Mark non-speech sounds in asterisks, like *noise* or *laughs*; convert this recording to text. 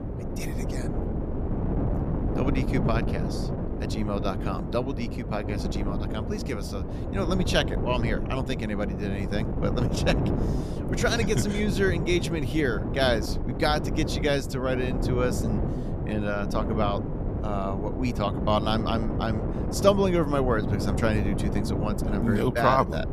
I did it again. W D Q podcast. At gmail.com double dq podcast at gmail.com please give us a you know let me check it while i'm here i don't think anybody did anything but let me check we're trying to get some *laughs* user engagement here guys we've got to get you guys to write it into us and and uh talk about uh what we talk about and i'm i'm i'm stumbling over my words because i'm trying to do two things at once and i'm very no bad problem at